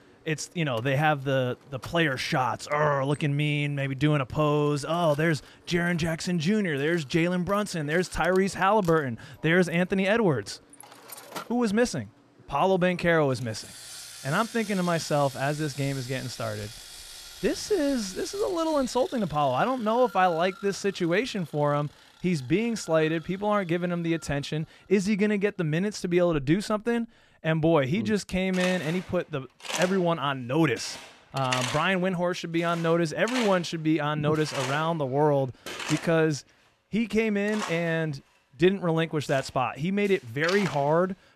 it's you know they have the the player shots, looking mean, maybe doing a pose. Oh, there's Jaren Jackson Jr. There's Jalen Brunson. There's Tyrese Halliburton. There's Anthony Edwards. Who was missing? Paulo Bancaro is missing. And I'm thinking to myself, as this game is getting started, this is this is a little insulting to Paulo. I don't know if I like this situation for him. He's being slighted. People aren't giving him the attention. Is he going to get the minutes to be able to do something? And boy, he mm-hmm. just came in and he put the everyone on notice. Uh, Brian Windhorst should be on notice. Everyone should be on mm-hmm. notice around the world because he came in and didn't relinquish that spot. He made it very hard